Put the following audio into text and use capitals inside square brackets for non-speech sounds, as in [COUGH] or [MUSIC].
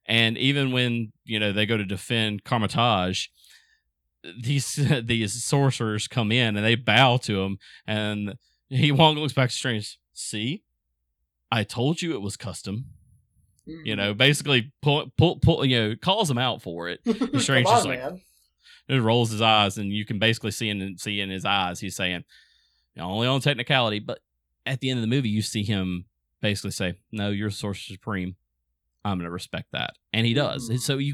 And even when you know they go to defend Carmitage, these these sorcerers come in and they bow to him, and he Wong looks back to Strange, see, I told you it was custom, mm-hmm. you know. Basically, pull, pull pull you know calls him out for it. And Strange [LAUGHS] is on, like, man. Just rolls his eyes, and you can basically see in see in his eyes he's saying, only on technicality, but. At the end of the movie, you see him basically say, "No, you're Source Supreme. I'm going to respect that," and he does. Mm-hmm. And So